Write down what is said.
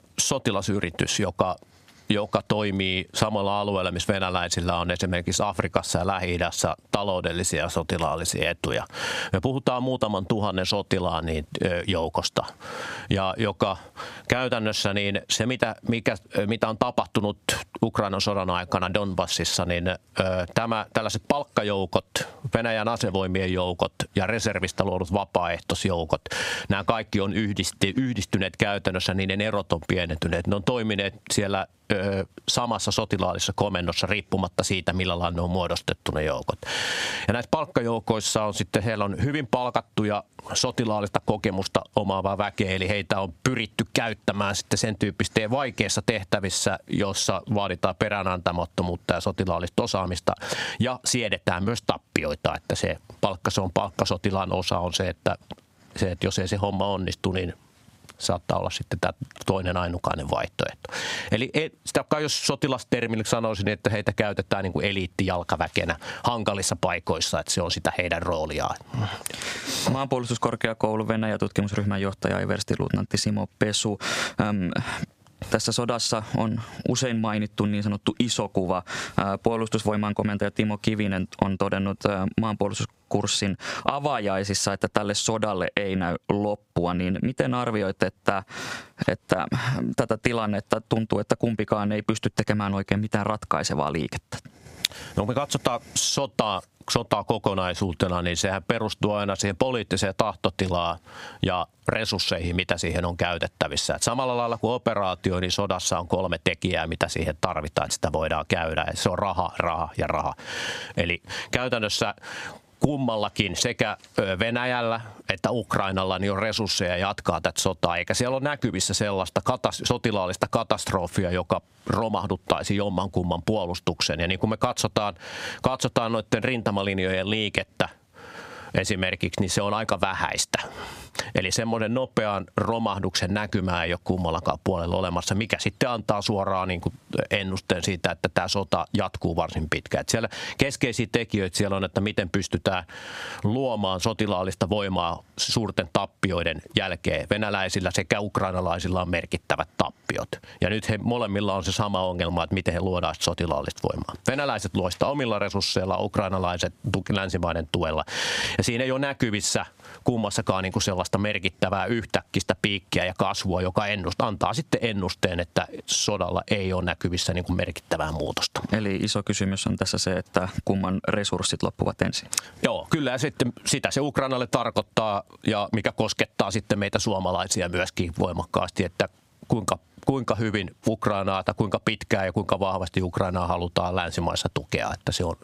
sotilasyritys, joka joka toimii samalla alueella, missä venäläisillä on esimerkiksi Afrikassa ja Lähi-idässä taloudellisia ja sotilaallisia etuja. Me puhutaan muutaman tuhannen sotilaan joukosta. Ja joka käytännössä, niin se mitä, mikä, mitä on tapahtunut Ukrainan sodan aikana Donbassissa, niin tämä, tällaiset palkkajoukot, Venäjän asevoimien joukot ja reservistä luodut vapaaehtoisjoukot, nämä kaikki on yhdistyneet käytännössä, niiden erot on pienentyneet. Ne on toimineet siellä samassa sotilaallisessa komennossa, riippumatta siitä, millä lailla ne on muodostettu ne joukot. Ja näissä palkkajoukoissa on sitten, heillä on hyvin palkattuja sotilaallista kokemusta omaava väkeä, eli heitä on pyritty käyttämään sitten sen tyyppistä vaikeissa tehtävissä, jossa vaaditaan peräänantamattomuutta ja sotilaallista osaamista, ja siedetään myös tappioita, että se palkka, on palkkasotilaan osa on se, että se, että jos ei se homma onnistu, niin Saattaa olla sitten tämä toinen ainukainen vaihtoehto. Eli et, sitä kai jos sotilastermille sanoisin, että heitä käytetään niin kuin eliittijalkaväkenä hankalissa paikoissa, että se on sitä heidän rooliaan. Maanpuolustuskorkeakoulu Venäjä-tutkimusryhmän johtaja ja verstiluutnantti Simo Pesu. Ähm, tässä sodassa on usein mainittu niin sanottu isokuva. Äh, komentaja Timo Kivinen on todennut äh, maanpuolustus kurssin avaajaisissa, että tälle sodalle ei näy loppua, niin miten arvioit, että, että tätä tilannetta tuntuu, että kumpikaan ei pysty tekemään oikein mitään ratkaisevaa liikettä? No, kun me katsotaan sotaa, sotaa kokonaisuutena, niin sehän perustuu aina siihen poliittiseen tahtotilaan ja resursseihin, mitä siihen on käytettävissä. Samalla lailla kuin operaatio, niin sodassa on kolme tekijää, mitä siihen tarvitaan, että sitä voidaan käydä. Se on raha, raha ja raha. Eli käytännössä... Kummallakin, sekä Venäjällä että Ukrainalla, niin on resursseja jatkaa tätä sotaa, eikä siellä ole näkyvissä sellaista katas- sotilaallista katastrofia, joka romahduttaisi jommankumman kumman puolustuksen. Ja niin kuin me katsotaan, katsotaan noiden rintamalinjojen liikettä esimerkiksi, niin se on aika vähäistä. Eli semmoisen nopean romahduksen näkymää ei ole kummallakaan puolella olemassa, mikä sitten antaa suoraan niin kuin ennusteen siitä, että tämä sota jatkuu varsin pitkään. siellä keskeisiä tekijöitä siellä on, että miten pystytään luomaan sotilaallista voimaa suurten tappioiden jälkeen. Venäläisillä sekä ukrainalaisilla on merkittävät tappiot. Ja nyt he molemmilla on se sama ongelma, että miten he luodaan sitä sotilaallista voimaa. Venäläiset luovat omilla resursseilla, ukrainalaiset länsimaiden tuella. Ja siinä ei ole näkyvissä – Kummassakaan niin kuin sellaista merkittävää yhtäkkistä piikkiä ja kasvua, joka ennustaa, antaa sitten ennusteen, että sodalla ei ole näkyvissä niin kuin merkittävää muutosta. Eli iso kysymys on tässä se, että kumman resurssit loppuvat ensin? Joo, kyllä ja sitten sitä se Ukrainalle tarkoittaa ja mikä koskettaa sitten meitä suomalaisia myöskin voimakkaasti, että kuinka, kuinka hyvin Ukrainaa tai kuinka pitkään ja kuinka vahvasti Ukrainaa halutaan länsimaissa tukea. Että se on